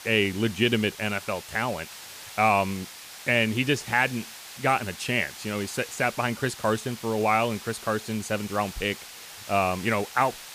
a legitimate NFL talent, um, and he just hadn't gotten a chance you know he sat behind Chris Carson for a while and Chris Carson seventh round pick um you know